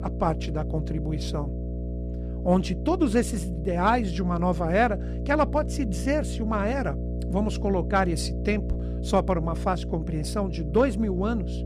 a parte da contribuição. Onde todos esses ideais de uma nova era, que ela pode se dizer se uma era, vamos colocar esse tempo só para uma fácil compreensão de dois mil anos,